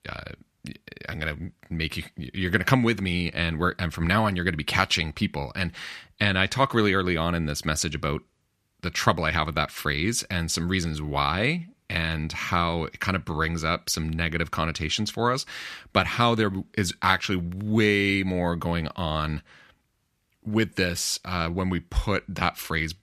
i'm going to make you you're going to come with me and we're and from now on you're going to be catching people and and i talk really early on in this message about the trouble i have with that phrase and some reasons why and how it kind of brings up some negative connotations for us but how there is actually way more going on with this uh when we put that phrase